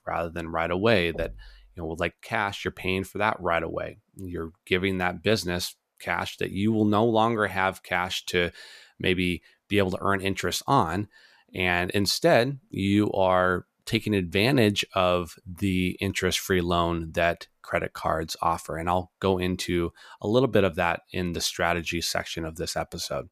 rather than right away, that, you know, like cash, you're paying for that right away. You're giving that business cash that you will no longer have cash to maybe able to earn interest on and instead you are taking advantage of the interest free loan that credit cards offer and i'll go into a little bit of that in the strategy section of this episode